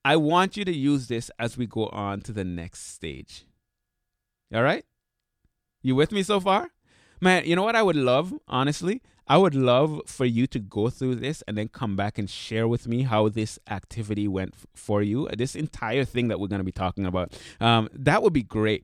I want you to use this as we go on to the next stage. All right? You with me so far? Man, you know what I would love, honestly? I would love for you to go through this and then come back and share with me how this activity went for you. This entire thing that we're gonna be talking about. Um, that would be